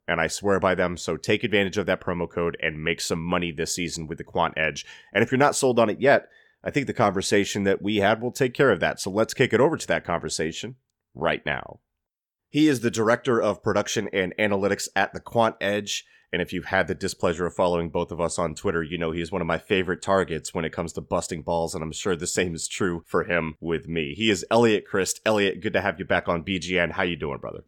and I swear by them, so take advantage of that promo code and make some money this season with the Quant Edge. And if you're not sold on it yet, i think the conversation that we had will take care of that so let's kick it over to that conversation right now he is the director of production and analytics at the quant edge and if you've had the displeasure of following both of us on twitter you know he is one of my favorite targets when it comes to busting balls and i'm sure the same is true for him with me he is elliot christ elliot good to have you back on bgn how you doing brother